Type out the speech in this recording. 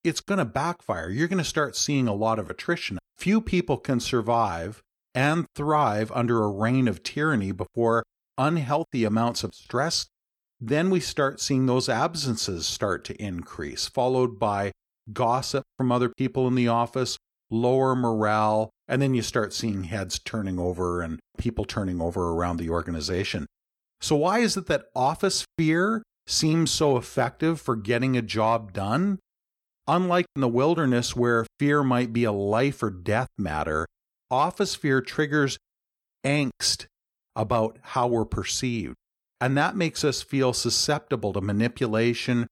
it's going to backfire you're going to start seeing a lot of attrition few people can survive and thrive under a reign of tyranny before unhealthy amounts of stress then we start seeing those absences start to increase followed by gossip From other people in the office, lower morale, and then you start seeing heads turning over and people turning over around the organization. So, why is it that office fear seems so effective for getting a job done? Unlike in the wilderness, where fear might be a life or death matter, office fear triggers angst about how we're perceived. And that makes us feel susceptible to manipulation